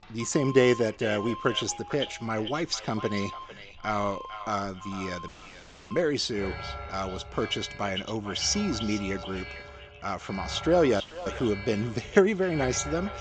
the same day that uh, we purchased the pitch, my wife's company, uh, uh, the uh, the Mary Sue, uh, was purchased by an overseas media group uh, from Australia, who have been very, very nice to them.